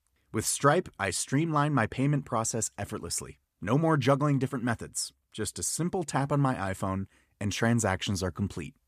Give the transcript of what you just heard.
With Stripe, I streamlined my payment process effortlessly. No more juggling different methods. Just a simple tap on my iPhone, and transactions are complete.